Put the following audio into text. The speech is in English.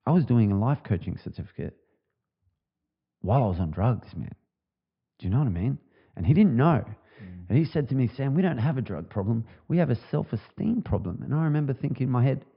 I was doing a life coaching certificate while i was on drugs, man. do you know what i mean? and he didn't know. Mm. and he said to me, sam, we don't have a drug problem. we have a self-esteem problem. and i remember thinking in my head,